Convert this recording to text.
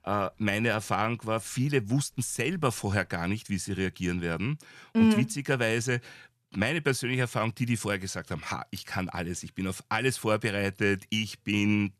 meine Erfahrung war, viele wussten selber vorher gar nicht, wie sie reagieren werden. Und mhm. witzigerweise, meine persönliche Erfahrung, die, die vorher gesagt haben, ha, ich kann alles, ich bin auf alles vorbereitet, ich bin